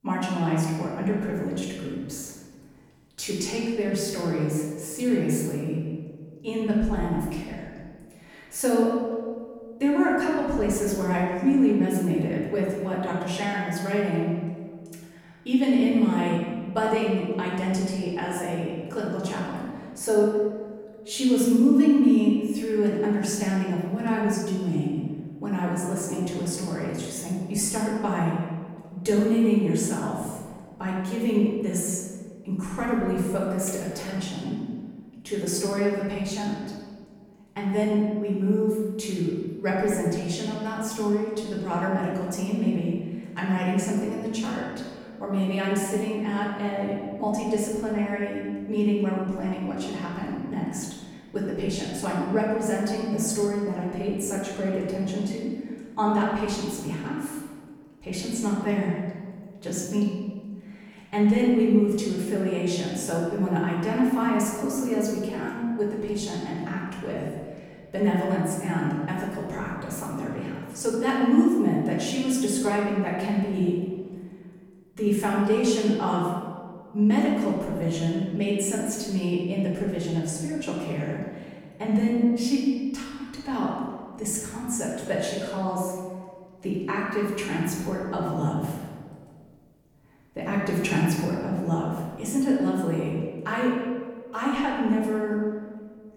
marginalized or underprivileged groups, to take their stories seriously in the plan of care. So, there were a couple places where I really resonated with what Dr. Sharon was writing. Even in my budding identity as a clinical chaplain. So she was moving me through an understanding of what I was doing when I was listening to a story. She's saying, you start by donating yourself, by giving this incredibly focused attention to the story of the patient. And then we move to representation of that story to the broader medical team. Maybe I'm writing something in the chart or maybe i'm sitting at a multidisciplinary meeting where we're planning what should happen next with the patient so i'm representing the story that i paid such great attention to on that patient's behalf patient's not there just me and then we move to affiliation so we want to identify as closely as we can with the patient and act with benevolence and ethical practice on their behalf so that movement that she was describing that can be the foundation of medical provision made sense to me in the provision of spiritual care. And then she talked about this concept that she calls the active transport of love. The active transport of love. Isn't it lovely? I, I had never